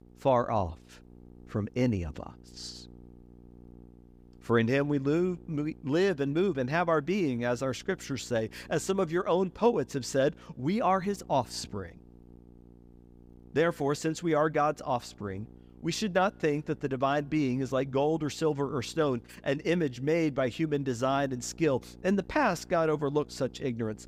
far off from any of us. For in him we live and move and have our being, as our scriptures say, as some of your own poets have said, we are his offspring. Therefore, since we are God's offspring, we should not think that the divine being is like gold or silver or stone, an image made by human design and skill. In the past, God overlooked such ignorance,